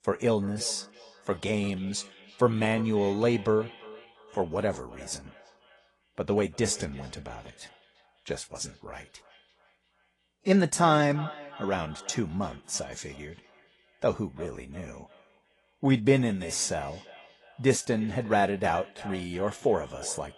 for illness, for games, for manual labor, for whatever reason. But the way Diston went about it just wasn't right. In the time around two months, I figured, though who really knew we'd been in this cell. Diston had ratted out three or four of us